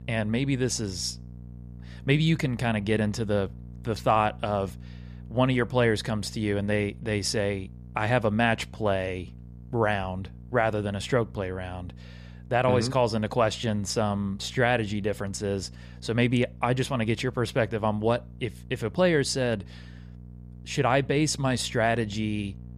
and maybe this is maybe you can kind of get into the the thought of one of your players comes to you, and they they say, "I have a match play round rather than a stroke play round." That mm-hmm. always calls into question some strategy differences. So maybe I just want to get your perspective on what if if a player said, "Should I base my strategy